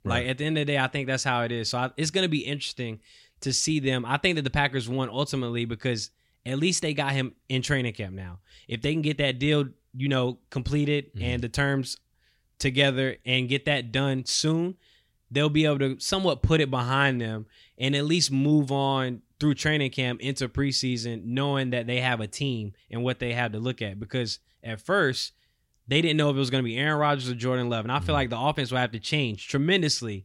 right, like at the end of the day, I think that's how it is. So, I, it's going to be interesting to see them. I think that the Packers won ultimately because at least they got him in training camp now. If they can get that deal, you know, completed mm-hmm. and the terms together and get that done soon. They'll be able to somewhat put it behind them and at least move on through training camp into preseason, knowing that they have a team and what they have to look at. Because at first they didn't know if it was going to be Aaron Rodgers or Jordan Love. And I feel like the offense will have to change tremendously